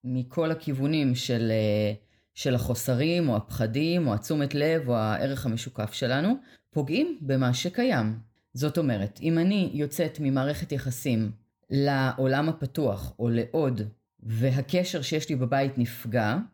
מכל הכיוונים של, של החוסרים או הפחדים או התשומת לב או הערך המשוקף שלנו, פוגעים במה שקיים. זאת אומרת, אם אני יוצאת ממערכת יחסים לעולם הפתוח או לעוד, והקשר שיש לי בבית נפגע,